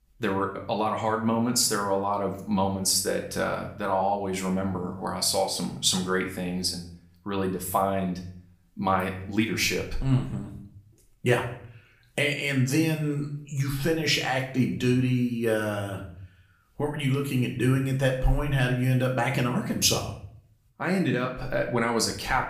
there were a lot of hard moments. There were a lot of moments that uh, that I'll always remember, where I saw some some great things and really defined my leadership. Mm-hmm. Yeah, and, and then you finish active duty. Uh... What were you looking at doing at that point? How did you end up back in Arkansas? I ended up at, when I was a